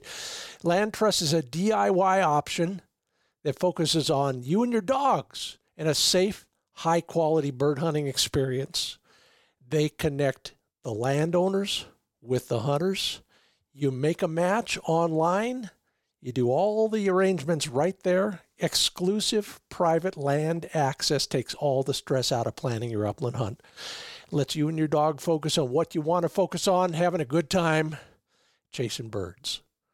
Land Trust is a DIY option that focuses on you and your dogs and a safe, high quality bird hunting experience. They connect the landowners with the hunters. You make a match online. You do all the arrangements right there. Exclusive private land access takes all the stress out of planning your upland hunt. Lets you and your dog focus on what you want to focus on, having a good time chasing birds.